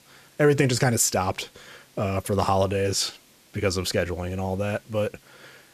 Everything just kind of stopped uh, for the holidays because of scheduling and all that. But